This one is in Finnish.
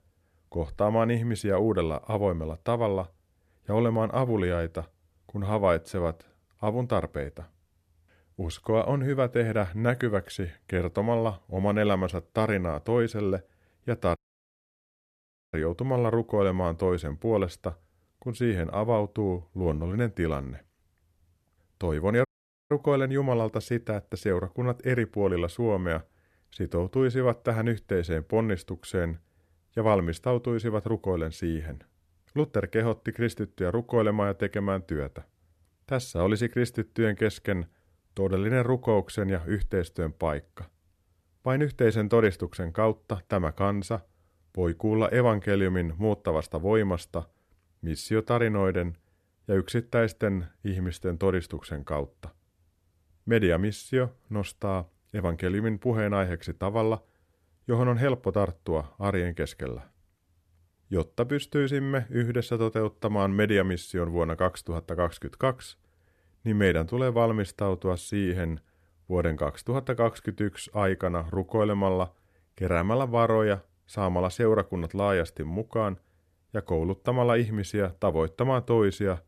kohtaamaan ihmisiä uudella avoimella tavalla ja olemaan avuliaita, kun havaitsevat avun tarpeita. Uskoa on hyvä tehdä näkyväksi kertomalla oman elämänsä tarinaa toiselle ja tarjoutumalla rukoilemaan toisen puolesta, kun siihen avautuu luonnollinen tilanne. Toivon ja rukoilen Jumalalta sitä, että seurakunnat eri puolilla Suomea sitoutuisivat tähän yhteiseen ponnistukseen ja valmistautuisivat rukoilen siihen. Luther kehotti kristittyjä rukoilemaan ja tekemään työtä. Tässä olisi kristittyjen kesken todellinen rukouksen ja yhteistyön paikka. Vain yhteisen todistuksen kautta tämä kansa voi kuulla evankeliumin muuttavasta voimasta, missiotarinoiden ja yksittäisten ihmisten todistuksen kautta. Mediamissio nostaa evankeliumin puheenaiheeksi tavalla, johon on helppo tarttua arjen keskellä jotta pystyisimme yhdessä toteuttamaan mediamission vuonna 2022, niin meidän tulee valmistautua siihen vuoden 2021 aikana rukoilemalla, keräämällä varoja, saamalla seurakunnat laajasti mukaan ja kouluttamalla ihmisiä tavoittamaan toisia